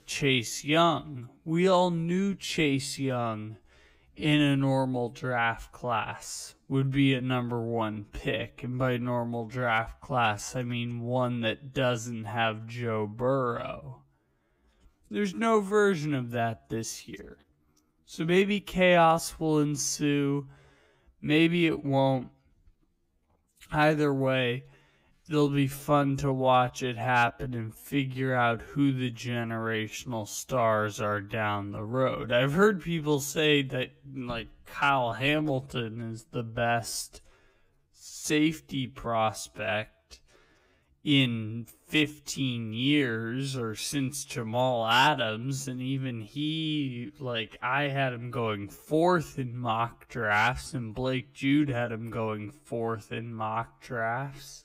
Chase Young. We all knew Chase Young in a normal draft class would be a number 1 pick, and by normal draft class, I mean one that doesn't have Joe Burrow. There's no version of that this year. So maybe Chaos will ensue maybe it won't either way it'll be fun to watch it happen and figure out who the generational stars are down the road i've heard people say that like kyle hamilton is the best safety prospect in 15 years or since jamal adams and even he like i had him going fourth in mock drafts and blake jude had him going fourth in mock drafts